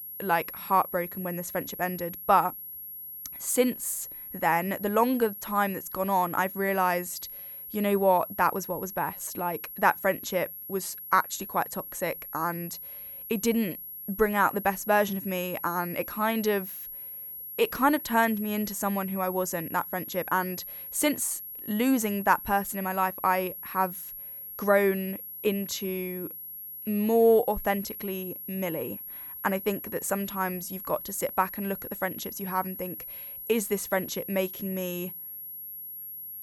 like heartbroken when this friendship ended. But since then, the longer time that's gone on, I've realised, you know what? That was what was best. Like that friendship was actually quite toxic, and it didn't bring out the best version of me, and it kind of, it kind of turned me into someone who I wasn't. That friendship, and since losing that person in my life, I have grown into more authentically Millie. And I think that sometimes you've got to sit back and look at the friendships you have and think, is this friendship making me